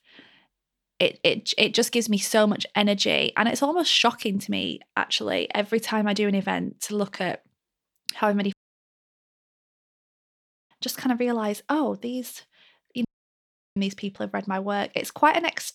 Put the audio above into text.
it—it it, it just gives me so much energy. And it's almost shocking to me, actually, every time I do an event to look at how many just kind of realize, oh, these. You know, and these people have read my work. It's quite an